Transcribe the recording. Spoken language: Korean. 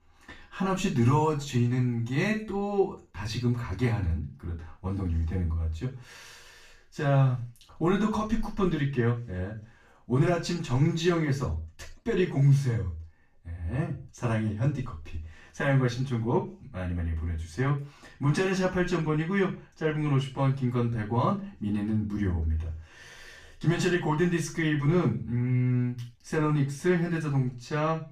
한 없이 늘어지는 게또 다시금 가게하는 그런 원동력이 되는 것 같죠. 자, 오늘도 커피 쿠폰 드릴게요. 예. 오늘 아침 정지영에서 특별히 공수해온 예. 사랑의 현디 커피 사용과 신청곡 많이 많이 보내주세요. 문자는 샵8 0원이고요 짧은 건 50원, 긴건 100원, 미니는 무료입니다. 김현철의 골든 디스크 1부는 음. 셀로닉스, 현대자동차,